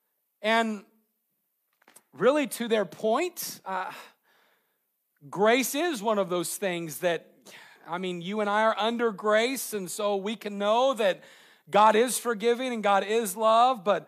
And really, to their point, uh, grace is one of those things that i mean you and i are under grace and so we can know that god is forgiving and god is love but